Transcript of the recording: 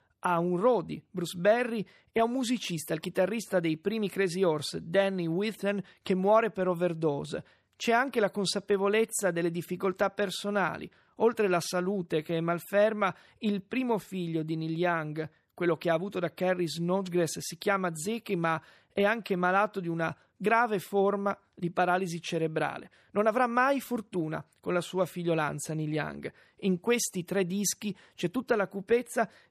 a un Rodi, Bruce Berry, e a un musicista, il chitarrista dei primi Crazy Horse Danny Withan, che muore per overdose. C'è anche la consapevolezza delle difficoltà personali. Oltre la salute, che è malferma, il primo figlio di Neil Young, quello che ha avuto da Kerry Snodgrass, si chiama Zeke, ma anche malato di una grave forma di paralisi cerebrale. Non avrà mai fortuna con la sua figliolanza Niliang. In questi tre dischi c'è tutta la cupezza